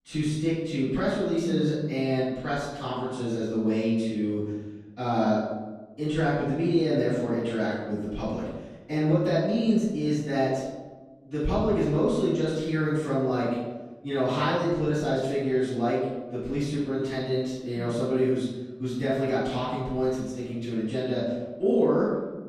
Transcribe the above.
to stick to press releases mm-hmm. and press conferences as the way to uh, interact with the media and therefore interact with the public. And what that means is that the public is mostly just hearing from like, you know highly politicized figures like the police superintendent. You know mm. somebody who's who's definitely got talking points and sticking to an agenda. Or